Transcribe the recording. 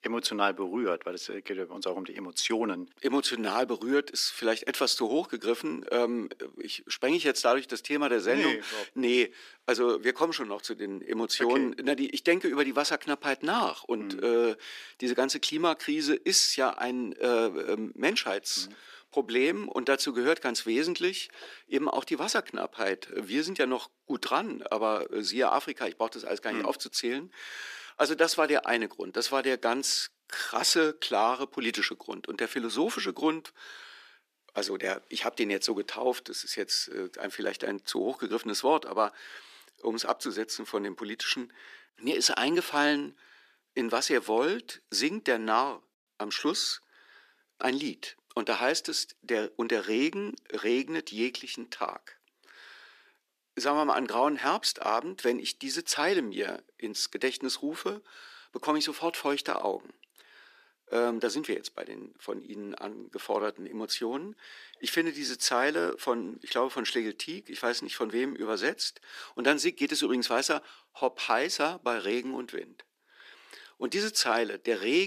emotional berührt, weil es geht uns auch um die Emotionen. Emotional berührt ist vielleicht etwas zu hoch gegriffen. Ähm, ich Sprenge ich jetzt dadurch das Thema der Sendung. Nee, nee, also wir kommen schon noch zu den Emotionen. Okay. Na, die, ich denke über die Wasserknappheit nach. Und mhm. äh, diese ganze Klimakrise ist ja ein äh, Menschheits- mhm. Problem und dazu gehört ganz wesentlich eben auch die Wasserknappheit. Wir sind ja noch gut dran, aber siehe ja Afrika, ich brauche das alles gar nicht hm. aufzuzählen. Also das war der eine Grund. Das war der ganz krasse, klare politische Grund. Und der philosophische Grund, also der, ich habe den jetzt so getauft, das ist jetzt ein, vielleicht ein zu hoch gegriffenes Wort, aber um es abzusetzen von dem politischen, mir ist eingefallen, in was ihr wollt, singt der Narr am Schluss ein Lied. Und da heißt es, der, und der Regen regnet jeglichen Tag. Sagen wir mal, an grauen Herbstabend, wenn ich diese Zeile mir ins Gedächtnis rufe, bekomme ich sofort feuchte Augen. Ähm, da sind wir jetzt bei den von Ihnen angeforderten Emotionen. Ich finde diese Zeile von, ich glaube, von Schlegel-Tieg, ich weiß nicht von wem übersetzt. Und dann geht es übrigens weiter, hopp heißer bei Regen und Wind. Und diese Zeile, der